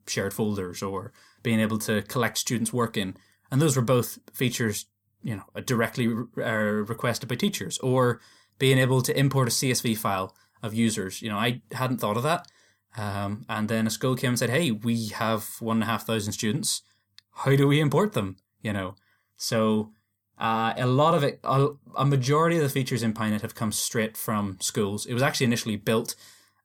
shared folders or being able to collect students work in. and those were both features, you know, directly uh, requested by teachers or being able to import a CSV file of users. you know, I hadn't thought of that um and then a school came and said hey we have one and a half thousand students how do we import them you know so uh a lot of it a majority of the features in pinet have come straight from schools it was actually initially built